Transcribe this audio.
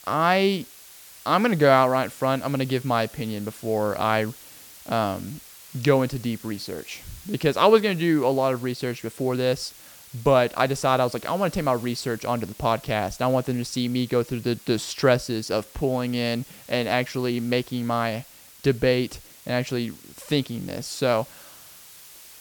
I, I'm i going to go out right in front. I'm going to give my opinion before I um go into deep research because I was going to do a lot of research before this, but I decided I was like, I want to take my research onto the podcast. I want them to see me go through the, the stresses of pulling in and actually making my debate and actually thinking this. So,